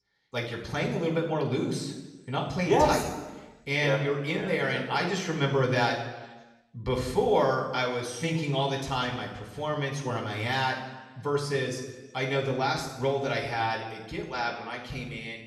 like you're playing a little bit more loose you're not playing yes. tight and yeah, you're in yeah, there yeah, and yeah. i just remember that before i was thinking all the time my performance where am i at versus i know the last role that i had at gitlab when i came in